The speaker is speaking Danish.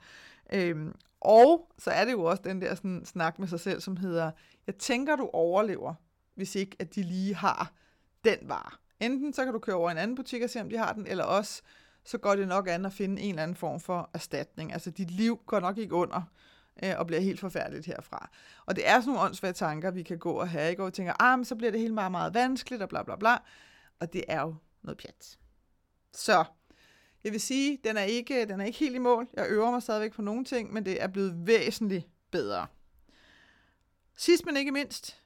Øh, og så er det jo også den der sådan, snak med sig selv, som hedder, jeg tænker du overlever, hvis ikke at de lige har den var. Enten så kan du køre over i en anden butik, og se om de har den, eller også, så går det nok an at finde en eller anden form for erstatning. Altså dit liv går nok ikke under, og bliver helt forfærdeligt herfra. Og det er sådan nogle åndsvære tanker, vi kan gå og have. I går tænker, ah, men så bliver det helt meget, meget vanskeligt, og bla, bla, bla. Og det er jo noget pjat. Så, jeg vil sige, den er, ikke, den er ikke helt i mål. Jeg øver mig stadigvæk på nogle ting, men det er blevet væsentligt bedre. Sidst, men ikke mindst,